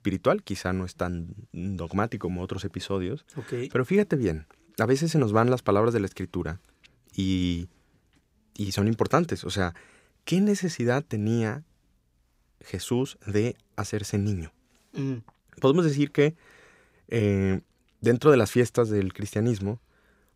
quizá no es tan dogmático como otros episodios. Okay. Pero fíjate bien, a veces se nos van las palabras de la escritura y y son importantes. O sea, ¿qué necesidad tenía Jesús de hacerse niño? Mm. Podemos decir que eh, dentro de las fiestas del cristianismo,